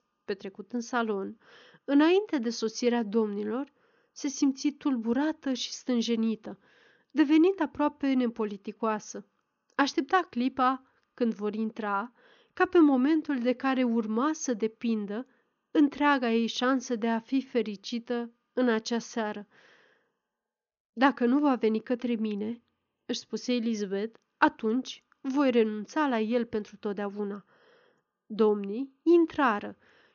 Petrecut în salon, înainte de sosirea domnilor, se simți tulburată și stânjenită, devenită aproape nepoliticoasă. Aștepta clipa când vor intra, ca pe momentul de care urma să depindă întreaga ei șansă de a fi fericită în acea seară. Dacă nu va veni către mine, își spuse Elizabeth, atunci voi renunța la el pentru totdeauna. Domnii, intrară!